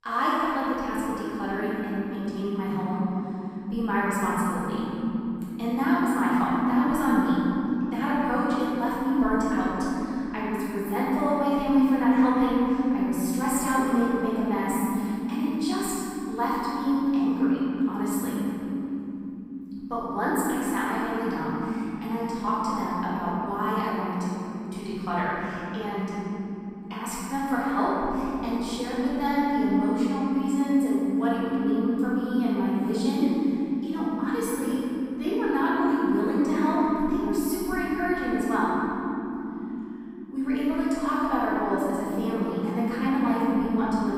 I have let the task of decluttering and maintaining my home be my responsibility. And that was my fault. That was on me. That approach, it left me burnt out. I was resentful of my family for not helping, I was stressed out when they would make a mess, and it just left me angry. Honestly. But once I sat my family down and I talked to them about why I wanted to, to declutter and asked them for help and shared with them the emotional reasons and what it would mean for me and my vision, you know, honestly, they were not only willing to help, but they were super encouraging as well. We were able to talk about our goals as a family and the kind of life we want to